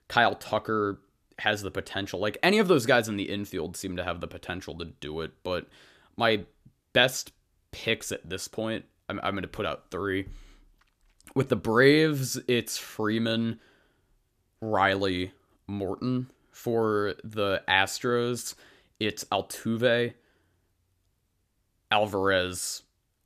Kyle Tucker. Has the potential like any of those guys in the infield seem to have the potential to do it. But my best picks at this point, I'm, I'm going to put out three. With the Braves, it's Freeman, Riley, Morton. For the Astros, it's Altuve, Alvarez,